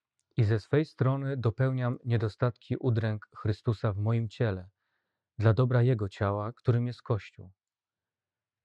i ze swej strony dopełniam niedostatki udręk Chrystusa w moim ciele, dla dobra Jego ciała, którym jest Kościół.